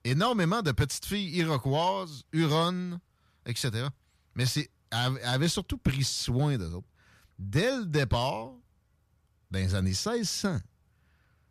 énormément de petites filles iroquoises, huronnes, etc. Mais c'est, elle avait surtout pris soin d'eux autres. Dès le départ, dans les années 1600,